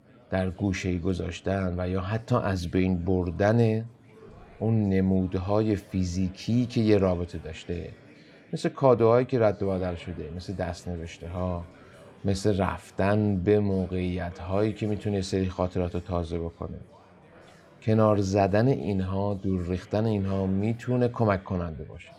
در گوشه گذاشتن و یا حتی از بین بردن اون نمودهای فیزیکی که یه رابطه داشته مثل کادوهایی که رد و بدل شده مثل دست نوشته ها مثل رفتن به موقعیت هایی که میتونه سری خاطراتو رو تازه بکنه کنار زدن اینها دور ریختن اینها میتونه کمک کننده باشه